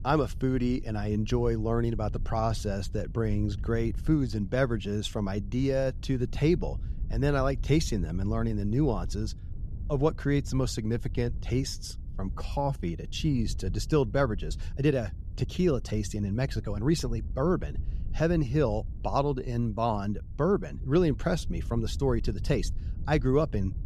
I'm a foodie and I enjoy learning about the process that brings great foods and beverages from idea to the table. And then I like tasting them and learning the nuances of what creates the most significant tastes from coffee to cheese to distilled beverages. I did a tequila tasting in Mexico and recently Bourbon Heaven Hill bottled in bond bourbon it really impressed me from the story to the taste. I grew up in